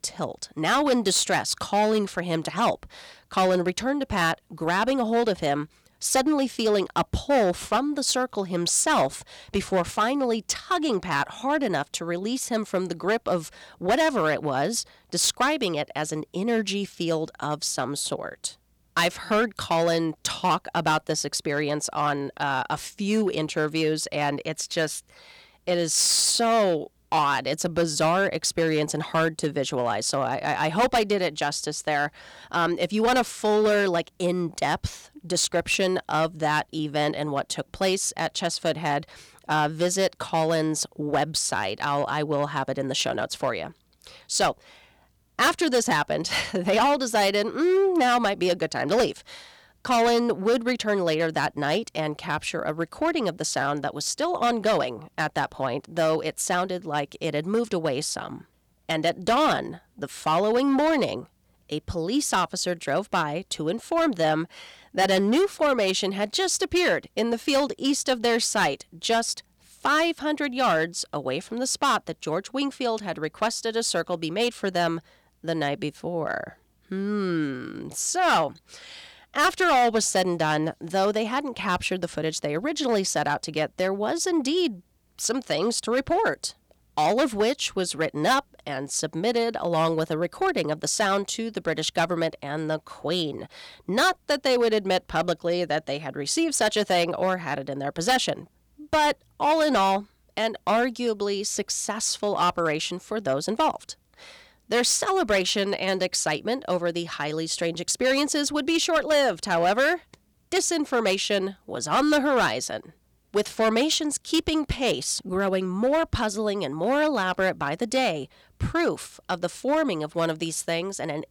tilt now in distress calling for him to help. colin returned to pat grabbing a hold of him suddenly feeling a pull from the circle himself before finally tugging pat hard enough to release him from the grip of whatever it was describing it as an energy field of some sort. I've heard Colin talk about this experience on uh, a few interviews, and it's just—it is so odd. It's a bizarre experience and hard to visualize. So I, I hope I did it justice there. Um, if you want a fuller, like in-depth description of that event and what took place at Head, uh, visit Colin's website. I'll—I will have it in the show notes for you. So. After this happened, they all decided mm, now might be a good time to leave. Colin would return later that night and capture a recording of the sound that was still ongoing at that point, though it sounded like it had moved away some. And at dawn the following morning, a police officer drove by to inform them that a new formation had just appeared in the field east of their site, just 500 yards away from the spot that George Wingfield had requested a circle be made for them. The night before. Hmm. So, after all was said and done, though they hadn't captured the footage they originally set out to get, there was indeed some things to report, all of which was written up and submitted along with a recording of the sound to the British government and the Queen. Not that they would admit publicly that they had received such a thing or had it in their possession, but all in all, an arguably successful operation for those involved. Their celebration and excitement over the highly strange experiences would be short lived, however. Disinformation was on the horizon. With formations keeping pace, growing more puzzling and more elaborate by the day, proof of the forming of one of these things and an